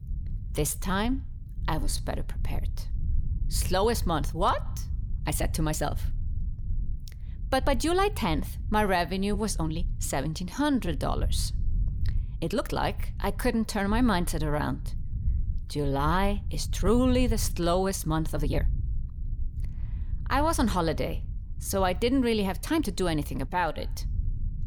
This time, I was better prepared. Slowest month, what? I said to myself. But by July 10th, my revenue was only $1,700. It looked like I couldn't turn my mindset around. July is truly the slowest month of the year. I was on holiday, so I didn't really have time to do anything about it.